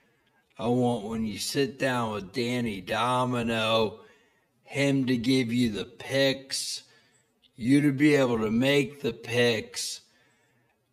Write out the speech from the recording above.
I want when you sit down with Danny Domino, him to give you the picks, you to be able to make the picks,